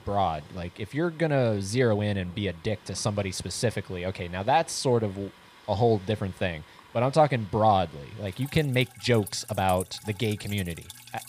broad like if you're gonna zero in and be a dick to somebody specifically okay now that's sort of a whole different thing but i'm talking broadly like you can make jokes about the gay community